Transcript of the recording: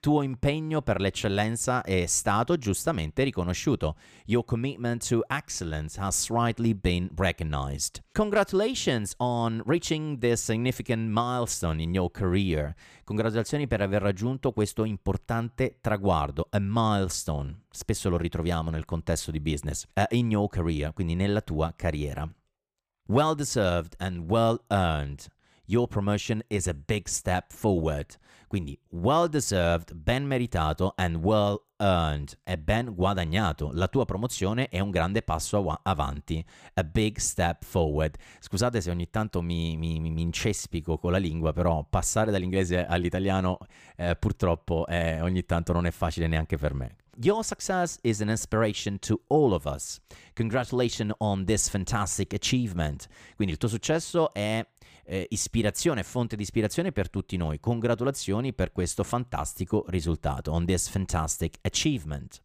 tuo impegno per l'eccellenza è stato giustamente riconosciuto. Your commitment to excellence has rightly been recognized. Congratulations on reaching this significant milestone in your career. Congratulazioni per aver raggiunto questo importante traguardo. A milestone. Spesso lo ritroviamo nel contesto di business. Uh, in your career, quindi nella tua. Carriera. Well deserved and well earned. Your promotion is a big step forward. Quindi, well deserved, ben meritato and well earned, è ben guadagnato. La tua promozione è un grande passo avanti, a big step forward. Scusate se ogni tanto mi, mi, mi incespico con la lingua, però passare dall'inglese all'italiano eh, purtroppo eh, ogni tanto non è facile neanche per me. Your success is an inspiration to all of us. Congratulations on this fantastic achievement. Quindi il tuo successo è eh, ispirazione, fonte di ispirazione per tutti noi. Congratulazioni per questo fantastico risultato on this fantastic achievement.